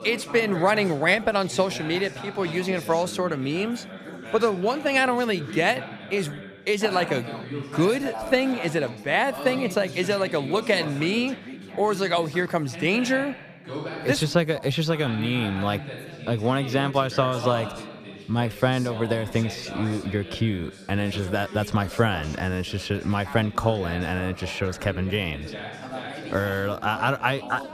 it's been running rampant on social media, people are using it for all sort of memes. But the one thing I don't really get is is it like a good thing? Is it a bad thing? It's like is it like a look at me? Or is it like, oh, here comes danger? It's this- just like a it's just like a meme, like like one example I saw was like, my friend over there thinks you are cute, and then it's just that that's my friend, and then it's just sh- my friend Colin, and then it just shows Kevin James, or I, I, I,